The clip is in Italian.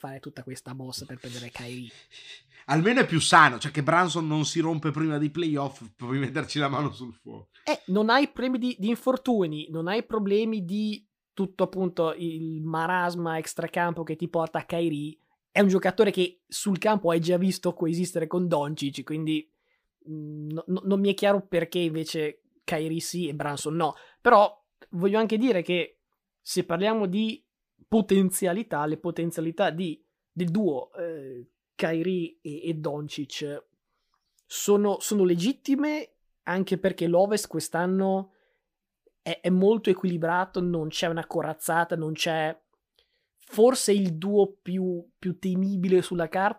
tutta questa mossa per prendere Kairi? Almeno è più sano, cioè che Branson non si rompe prima dei playoff, puoi metterci la mano sul fuoco. Eh, non hai problemi di, di infortuni, non hai problemi di tutto appunto il marasma extracampo che ti porta a Kairi. È un giocatore che sul campo hai già visto coesistere con Don Cici, quindi no, no, non mi è chiaro perché invece Kairi sì e Branson no, però voglio anche dire che se parliamo di potenzialità, le potenzialità di, del duo eh, Kyrie e, e Doncic sono, sono legittime anche perché l'Ovest quest'anno è, è molto equilibrato, non c'è una corazzata non c'è forse il duo più, più temibile sulla